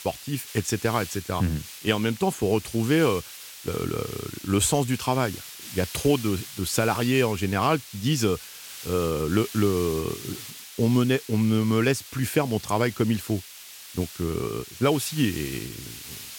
etc. etc. Mmh. Et en même temps, il faut retrouver euh, le, le, le sens du travail. Il y a trop de, de salariés en général qui disent euh, « le, le, on, na- on ne me laisse plus faire mon travail comme il faut ». Donc, euh, là aussi, on…